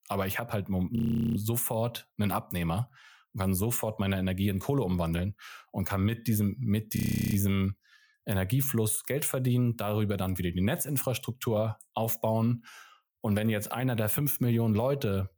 Aber ich habe halt sofort einen Abnehmer, und kann sofort meine Energie in Kohle umwandeln und kann mit diesem mit diesem Energiefluss Geld verdienen. Darüber dann wieder die Netzinfrastruktur aufbauen. Und wenn jetzt einer der fünf Millionen Leute